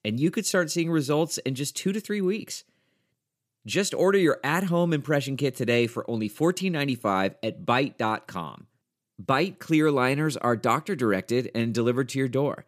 and you could start seeing results in just two to three weeks. Just order your at home impression kit today for only $14.95 at bite.com. Bite clear liners are doctor directed and delivered to your door.